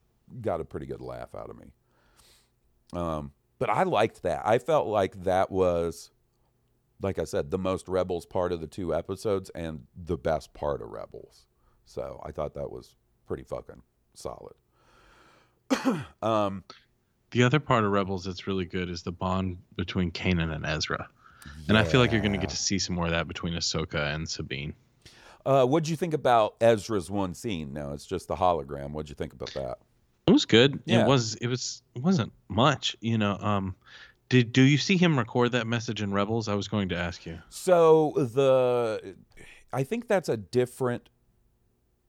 got a pretty good laugh out of me. Um, but I liked that. I felt like that was like I said, the most rebels part of the two episodes and the best part of rebels. So I thought that was pretty fucking solid. um the other part of Rebels that's really good is the bond between Kanan and Ezra. Yeah. And I feel like you're gonna to get to see some more of that between Ahsoka and Sabine. Uh, what'd you think about Ezra's one scene? No, it's just the hologram. What'd you think about that? It was good. Yeah. It was it was it wasn't much, you know. Um did do you see him record that message in Rebels? I was going to ask you. So the I think that's a different